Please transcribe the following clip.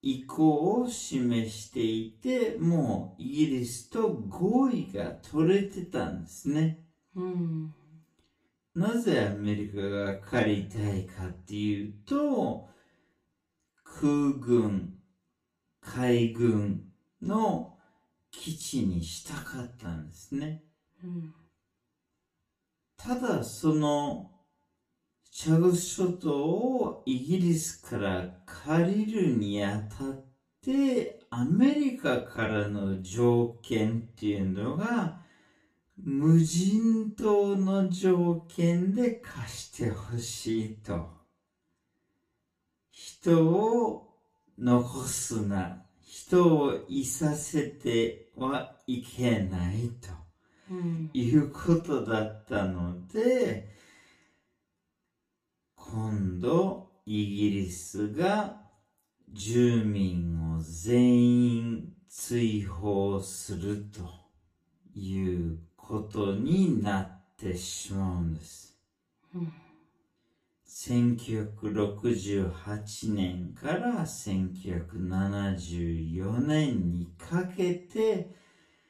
向を示していてていもうイギリスと合意が取れてたんですね、うん、なぜアメリカが借りたいかっていうと空軍海軍の基地にしたかったんですね、うん、ただそのチャグス諸島をイギリスから借りるにあたってアメリカからの条件っていうのが無人を残すな人をいさせてはいけないということだったので、うん今度イギリスが住民を全員追放するということになってしまうんです1968年から1974年にかけて